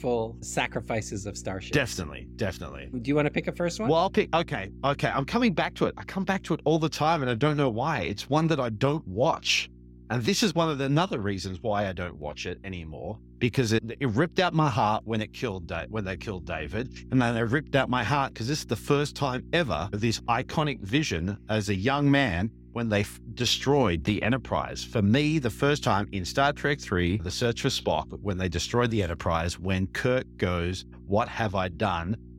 sacrifices of starship definitely definitely do you want to pick a first one well i'll pick okay okay i'm coming back to it i come back to it all the time and i don't know why it's one that i don't watch and this is one of the another reasons why i don't watch it anymore because it, it ripped out my heart when it killed da- when they killed david and then it ripped out my heart because this is the first time ever of this iconic vision as a young man when they f- destroyed the Enterprise, for me, the first time in Star Trek Three, The Search for Spock, when they destroyed the Enterprise, when Kirk goes, "What have I done?"